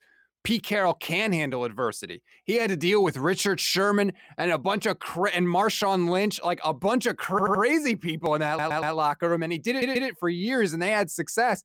Pete Carroll can handle adversity. He had to deal with Richard Sherman and a bunch of cra- and Marshawn Lynch, like a bunch of crazy people in that locker room. And he did it for years and they had success.